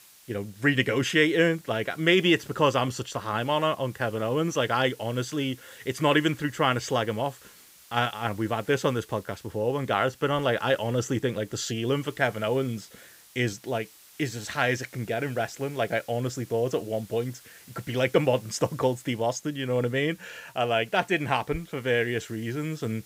you know, renegotiating. Like maybe it's because I'm such the high monitor on Kevin Owens. Like I honestly, it's not even through trying to slag him off. And I, I, we've had this on this podcast before when Gareth's been on. Like I honestly think like the ceiling for Kevin Owens is like is as high as it can get in wrestling like i honestly thought at one point it could be like the modern stuff called steve austin you know what i mean and like that didn't happen for various reasons and